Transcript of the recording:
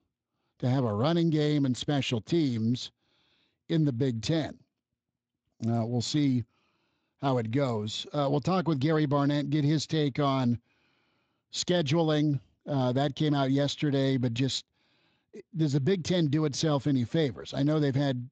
to have a running game and special teams in the Big Ten. Uh, we'll see. How it goes. Uh, we'll talk with Gary Barnett, get his take on scheduling. Uh, that came out yesterday, but just does the Big Ten do itself any favors? I know they've had